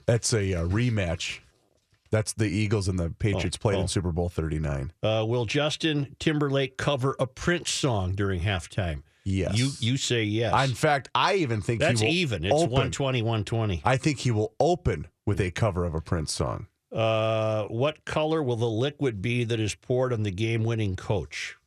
That's a uh, rematch. That's the Eagles and the Patriots oh, played oh. in Super Bowl 39. Uh, will Justin Timberlake cover a Prince song during halftime? Yes. You, you say yes. I, in fact, I even think that's he will That's even. It's 120-120. I think he will open with a cover of a Prince song. Uh, what color will the liquid be that is poured on the game winning coach?